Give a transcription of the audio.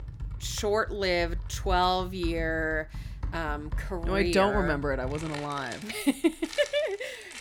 short-lived 12-year um career no, I don't remember it. I wasn't alive.